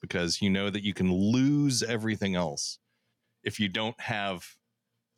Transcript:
you know that you can lose everything else if you don't have